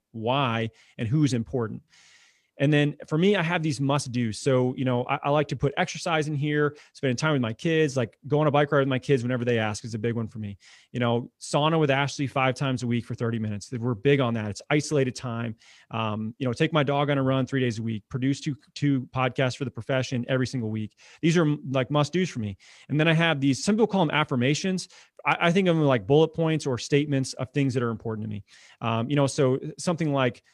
why and who's important and then for me i have these must-do so you know I, I like to put exercise in here spending time with my kids like going on a bike ride with my kids whenever they ask is a big one for me you know sauna with ashley five times a week for 30 minutes we're big on that it's isolated time um, you know take my dog on a run three days a week produce two two podcasts for the profession every single week these are like must-do's for me and then i have these simple call them affirmations i think of them like bullet points or statements of things that are important to me um, you know so something like